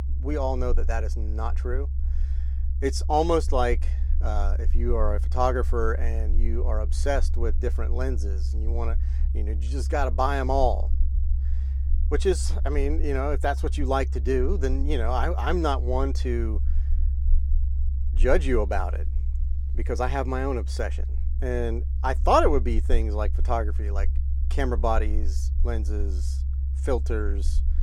we all know that that is not true. it's almost like uh, if you are a photographer and you are obsessed with different lenses and you want to, you know, you just got to buy them all, which is, i mean, you know, if that's what you like to do, then, you know, I, i'm not one to judge you about it, because i have my own obsession. and i thought it would be things like photography, like camera bodies, lenses, filters, uh,